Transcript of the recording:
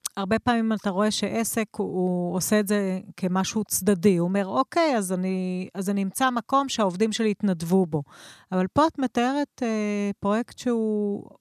הרבה פעמים אתה רואה שעסק הוא עושה את זה כמשהו צדדי, הוא אומר, אוקיי, אז אני, אז אני אמצא מקום שהעובדים שלי יתנדבו בו. אבל פה את מתארת אה, פרויקט שהוא